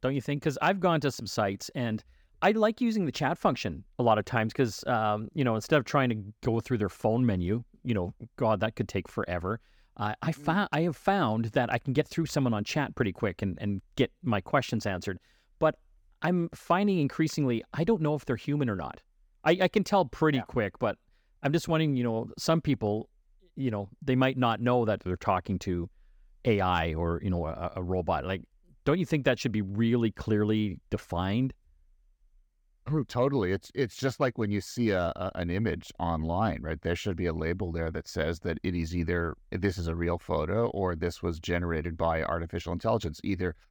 don't you think? Because I've gone to some sites and. I like using the chat function a lot of times because um, you know instead of trying to go through their phone menu, you know, God, that could take forever. Uh, I found fa- I have found that I can get through someone on chat pretty quick and, and get my questions answered. But I'm finding increasingly I don't know if they're human or not. I, I can tell pretty yeah. quick, but I'm just wondering. You know, some people, you know, they might not know that they're talking to AI or you know a, a robot. Like, don't you think that should be really clearly defined? Totally, it's it's just like when you see a, a an image online, right? There should be a label there that says that it is either this is a real photo or this was generated by artificial intelligence, either